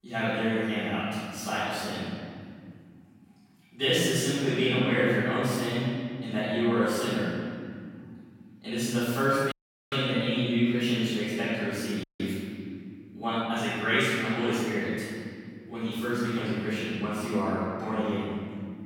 You have it there in your handout sight of sin. This is simply being aware of your own sin and that you are a sinner. And this is the first thing that any new Christian should expect to receive as a grace from the Holy Spirit when he first becomes a Christian, once you are born again.